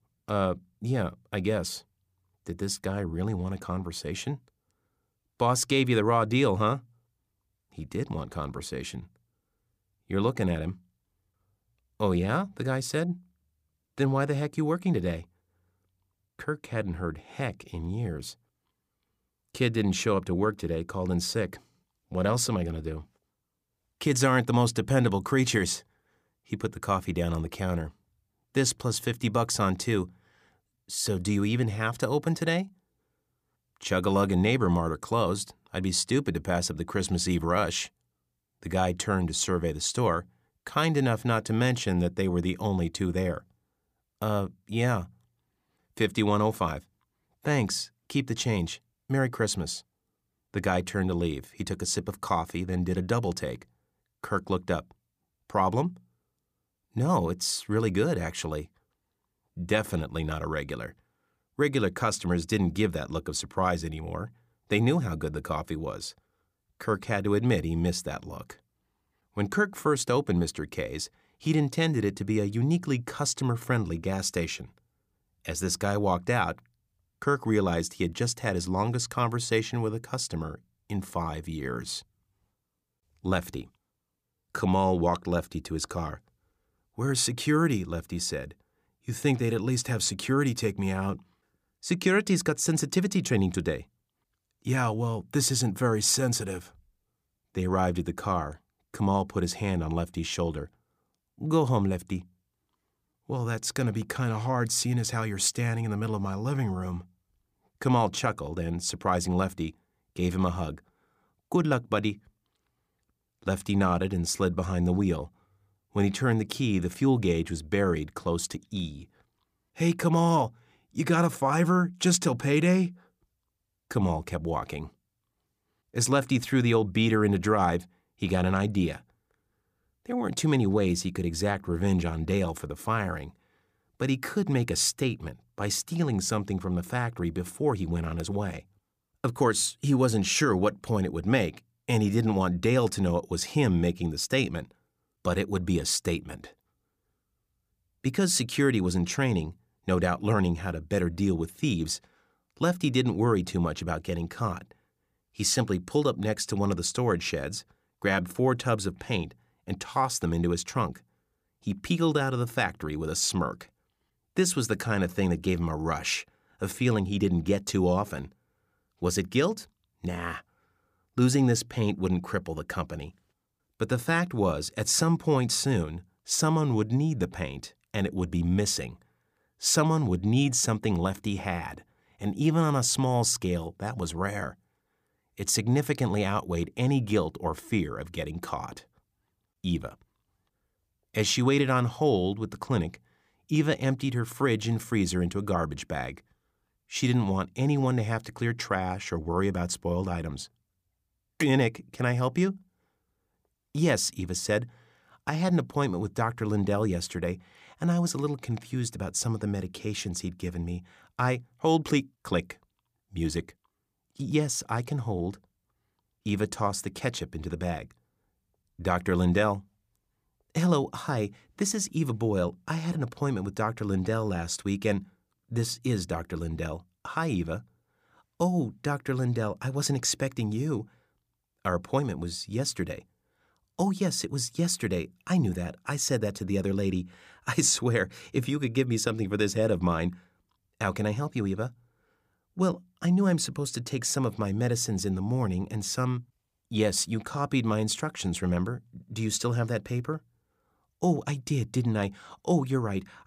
yeah, I guess. Did this guy really want a conversation? Boss gave you the raw deal, huh? He did want conversation. You're looking at him. Oh yeah, the guy said. Then why the heck are you working today? Kirk hadn't heard heck in years. Kid didn't show up to work today, called in sick. What else am I gonna do? Kids aren't the most dependable creatures. He put the coffee down on the counter. This plus fifty bucks on two. So, do you even have to open today? lug and Neighbor Mart are closed. I'd be stupid to pass up the Christmas Eve rush. The guy turned to survey the store, kind enough not to mention that they were the only two there. Uh, yeah. 5105. Thanks. Keep the change. Merry Christmas. The guy turned to leave. He took a sip of coffee, then did a double take. Kirk looked up. Problem? No, it's really good, actually. Definitely not a regular. Regular customers didn't give that look of surprise anymore. They knew how good the coffee was. Kirk had to admit he missed that look. When Kirk first opened Mr. K's, he'd intended it to be a uniquely customer friendly gas station. As this guy walked out, Kirk realized he had just had his longest conversation with a customer in five years. Lefty. Kamal walked lefty to his car. "Where's security?" Lefty said. "You think they'd at least have security take me out?" "Security's got sensitivity training today." "Yeah, well, this isn't very sensitive." They arrived at the car. Kamal put his hand on Lefty's shoulder. "Go home, Lefty." "Well, that's going to be kind of hard seeing as how you're standing in the middle of my living room." Kamal chuckled and surprising Lefty gave him a hug. "Good luck, buddy." Lefty nodded and slid behind the wheel. When he turned the key, the fuel gauge was buried close to E. Hey, Kamal, you got a fiver just till payday? Kamal kept walking. As Lefty threw the old beater into drive, he got an idea. There weren't too many ways he could exact revenge on Dale for the firing, but he could make a statement by stealing something from the factory before he went on his way. Of course, he wasn't sure what point it would make. And he didn't want Dale to know it was him making the statement, but it would be a statement. Because security was in training, no doubt learning how to better deal with thieves, Lefty didn't worry too much about getting caught. He simply pulled up next to one of the storage sheds, grabbed four tubs of paint, and tossed them into his trunk. He peeled out of the factory with a smirk. This was the kind of thing that gave him a rush, a feeling he didn't get too often. Was it guilt? Nah. Losing this paint wouldn't cripple the company. But the fact was, at some point soon, someone would need the paint, and it would be missing. Someone would need something Lefty had, and even on a small scale, that was rare. It significantly outweighed any guilt or fear of getting caught. Eva As she waited on hold with the clinic, Eva emptied her fridge and freezer into a garbage bag. She didn't want anyone to have to clear trash or worry about spoiled items. Clinic, can I help you? Yes, Eva said. I had an appointment with Dr. Lindell yesterday, and I was a little confused about some of the medications he'd given me. I Hold, please click. Music. Yes, I can hold. Eva tossed the ketchup into the bag. Dr. Lindell. Hello, hi. This is Eva Boyle. I had an appointment with Dr. Lindell last week, and This is Dr. Lindell. Hi, Eva. Oh, Dr. Lindell, I wasn't expecting you. Our appointment was yesterday. Oh, yes, it was yesterday. I knew that. I said that to the other lady. I swear, if you could give me something for this head of mine. How can I help you, Eva? Well, I knew I'm supposed to take some of my medicines in the morning and some. Yes, you copied my instructions, remember? Do you still have that paper? Oh, I did, didn't I? Oh, you're right.